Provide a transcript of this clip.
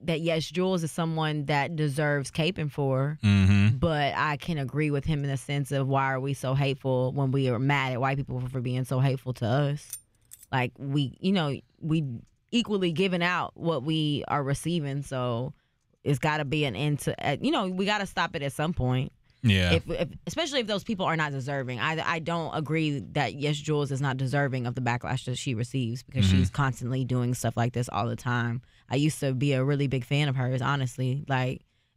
that, yes, Jules is someone that deserves caping for, mm-hmm. but I can agree with him in the sense of why are we so hateful when we are mad at white people for being so hateful to us? Like, we, you know, we equally giving out what we are receiving. So it's got to be an end to, you know, we got to stop it at some point. Yeah, if, if, especially if those people are not deserving. I, I don't agree that yes, Jules is not deserving of the backlash that she receives because mm-hmm. she's constantly doing stuff like this all the time. I used to be a really big fan of hers, honestly. Like,